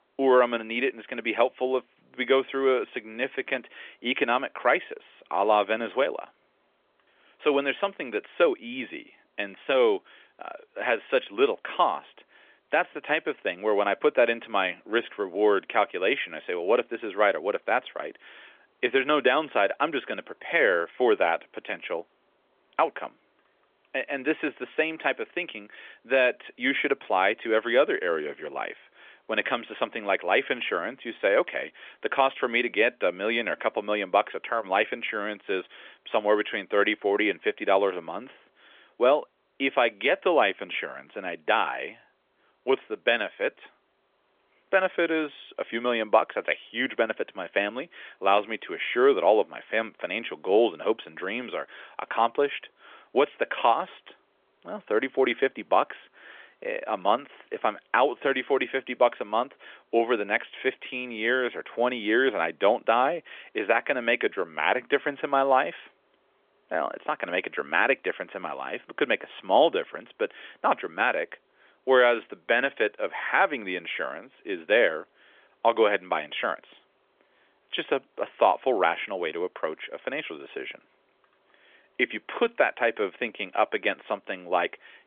or i'm going to need it and it's going to be helpful if we go through a significant economic crisis a la venezuela so when there's something that's so easy and so uh, has such little cost that's the type of thing where when i put that into my risk reward calculation i say well what if this is right or what if that's right if there's no downside i'm just going to prepare for that potential outcome and this is the same type of thinking that you should apply to every other area of your life when it comes to something like life insurance you say okay the cost for me to get a million or a couple million bucks of term life insurance is somewhere between $30 40 and $50 a month well if i get the life insurance and i die what's the benefit benefit is a few million bucks that's a huge benefit to my family allows me to assure that all of my fam- financial goals and hopes and dreams are accomplished What's the cost? Well, 30, 40, 50 bucks a month. If I'm out 30, 40, 50 bucks a month over the next 15 years or 20 years and I don't die, is that going to make a dramatic difference in my life? Well, it's not going to make a dramatic difference in my life. It could make a small difference, but not dramatic. Whereas the benefit of having the insurance is there. I'll go ahead and buy insurance. It's just a, a thoughtful, rational way to approach a financial decision if you put that type of thinking up against something like